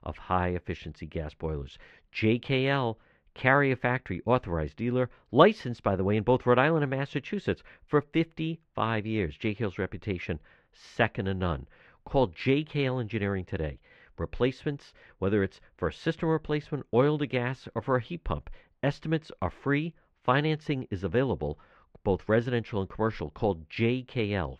of high efficiency gas boilers. JKL carry a factory authorized dealer licensed by the way in both rhode island and massachusetts for 55 years JKL's reputation second to none called jkl engineering today replacements whether it's for a system replacement oil to gas or for a heat pump estimates are free financing is available both residential and commercial called jkl